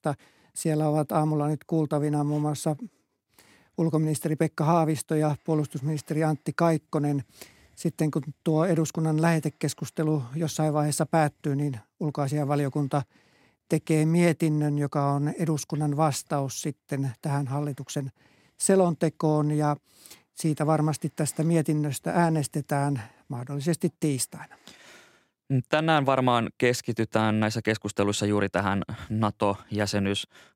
Siellä ovat aamulla nyt kuultavina muun muassa ulkoministeri Pekka Haavisto ja puolustusministeri Antti Kaikkonen. Sitten kun tuo eduskunnan lähetekeskustelu jossain vaiheessa päättyy, niin ulkoasiain valiokunta tekee mietinnön, joka on eduskunnan vastaus sitten tähän hallituksen selontekoon. Ja siitä varmasti tästä mietinnöstä äänestetään mahdollisesti tiistaina. Tänään varmaan keskitytään näissä keskusteluissa juuri tähän